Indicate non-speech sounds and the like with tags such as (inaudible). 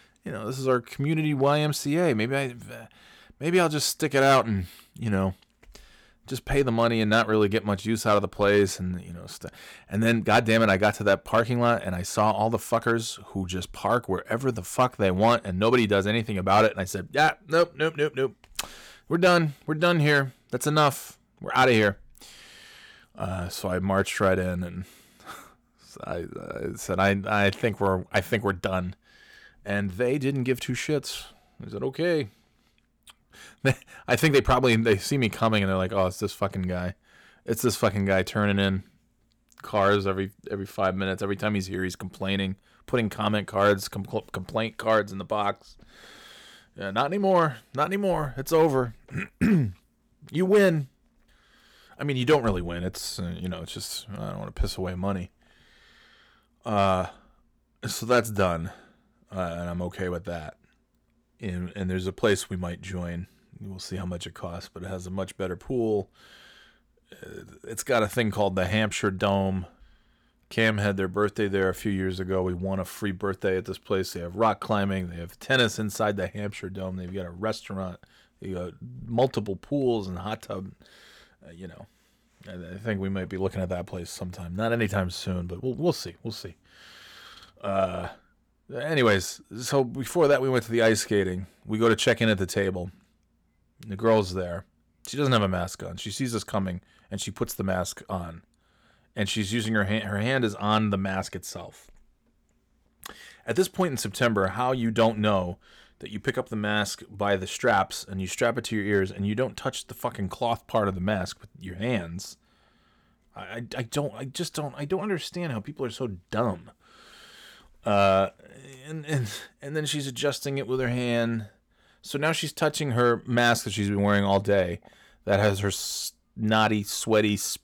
you know, this is our community YMCA. Maybe I, maybe I'll just stick it out and, you know, just pay the money and not really get much use out of the place. And you know, st- and then, God damn it, I got to that parking lot and I saw all the fuckers who just park wherever the fuck they want and nobody does anything about it. And I said, yeah, nope, nope, nope, nope, we're done, we're done here. That's enough. We're out of here. Uh, so I marched right in and (laughs) I, I said, I, I think we're, I think we're done and they didn't give two shits. I said okay. (laughs) I think they probably they see me coming and they're like, "Oh, it's this fucking guy. It's this fucking guy turning in cars every every 5 minutes. Every time he's here, he's complaining, putting comment cards, compl- complaint cards in the box. Yeah, not anymore. Not anymore. It's over. (clears throat) you win. I mean, you don't really win. It's, uh, you know, it's just I don't want to piss away money. Uh so that's done. Uh, and I'm okay with that. And, and there's a place we might join. We'll see how much it costs. But it has a much better pool. It's got a thing called the Hampshire Dome. Cam had their birthday there a few years ago. We won a free birthday at this place. They have rock climbing. They have tennis inside the Hampshire Dome. They've got a restaurant. they got multiple pools and a hot tub. Uh, you know. And I think we might be looking at that place sometime. Not anytime soon. But we'll, we'll see. We'll see. Uh... Anyways, so before that, we went to the ice skating. We go to check in at the table. The girl's there. She doesn't have a mask on. She sees us coming and she puts the mask on. And she's using her hand. Her hand is on the mask itself. At this point in September, how you don't know that you pick up the mask by the straps and you strap it to your ears and you don't touch the fucking cloth part of the mask with your hands. I, I, I don't. I just don't. I don't understand how people are so dumb. Uh, and, and and then she's adjusting it with her hand. So now she's touching her mask that she's been wearing all day that has her naughty, sweaty,